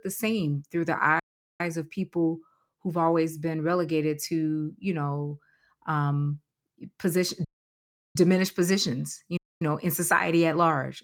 the same through the eyes of people who've always been relegated to you know um position diminished positions you know in society at large